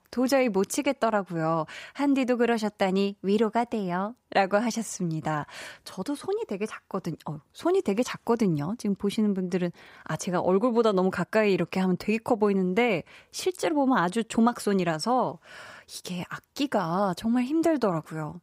도저히 못 치겠더라고요. 한디도 그러셨다니 위로가 돼요. 라고 하셨습니다. 저도 손이 되게 작거든요. 어, 손이 되게 작거든요. 지금 보시는 분들은, 아, 제가 얼굴보다 너무 가까이 이렇게 하면 되게 커 보이는데, 실제로 보면 아주 조막손이라서, 이게 악기가 정말 힘들더라고요.